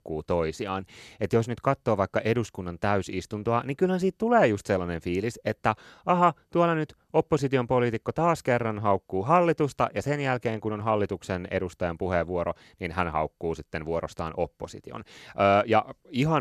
toisiaan. Et jos nyt katsoo vaikka eduskunnan täysistuntoa, niin kyllähän siitä tulee just sellainen fiilis, että aha, tuolla nyt Opposition poliitikko taas kerran haukkuu hallitusta, ja sen jälkeen, kun on hallituksen edustajan puheenvuoro, niin hän haukkuu sitten vuorostaan opposition. Öö, ja